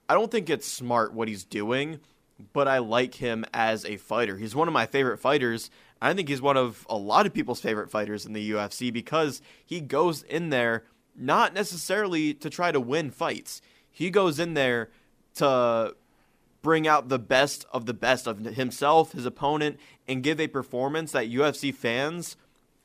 I don't think it's smart what he's doing, but I like him as a fighter. He's one of my favorite fighters. I think he's one of a lot of people's favorite fighters in the UFC because he goes in there not necessarily to try to win fights, he goes in there to bring out the best of the best of himself, his opponent, and give a performance that UFC fans